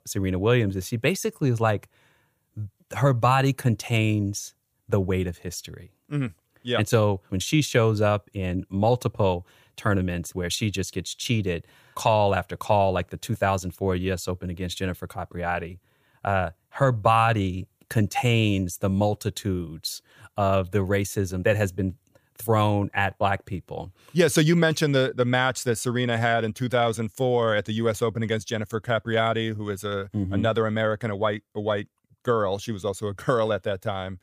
Serena Williams is she basically is like her body contains the weight of history, mm-hmm. yeah. And so when she shows up in multiple tournaments where she just gets cheated, call after call, like the two thousand four U.S. Open against Jennifer Capriati, uh, her body contains the multitudes of the racism that has been thrown at black people. Yeah, so you mentioned the the match that Serena had in 2004 at the US Open against Jennifer Capriati, who is a mm-hmm. another American, a white a white girl. She was also a girl at that time.